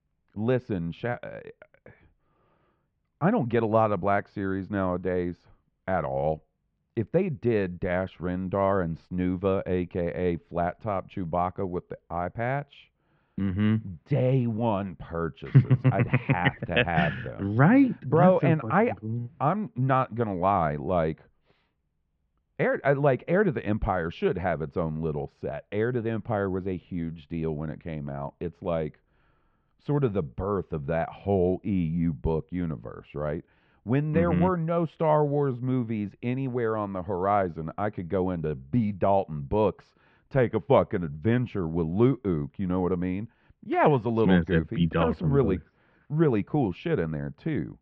listen, sha- I don't get a lot of black series nowadays at all. If they did Dash Rendar and Snuva, aka Flat Top Chewbacca with the eye patch. Mm-hmm. day one purchases i'd have to have them right bro and person. i i'm not gonna lie like air like air to the empire should have its own little set air to the empire was a huge deal when it came out it's like sort of the birth of that whole eu book universe right when there mm-hmm. were no star wars movies anywhere on the horizon i could go into b dalton books Take a fucking adventure with Luke. You know what I mean? Yeah, it was a little was goofy. There's some really, those. really cool shit in there too.